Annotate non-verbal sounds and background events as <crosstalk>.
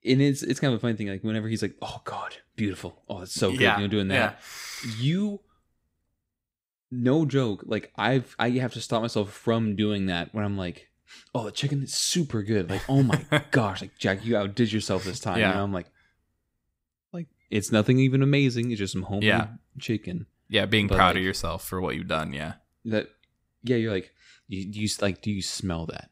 And it's it's kind of a funny thing. Like whenever he's like, "Oh God, beautiful! Oh, it's so good!" Yeah. You know, doing that, yeah. you no joke. Like I've I have to stop myself from doing that when I'm like, "Oh, the chicken is super good!" Like, "Oh my <laughs> gosh!" Like Jack, you outdid yourself this time. Yeah, you know? I'm like, like it's nothing even amazing. It's just some homemade yeah. chicken. Yeah, being but proud like, of yourself for what you've done. Yeah, that. Yeah, you're like, you, you like, do you smell that?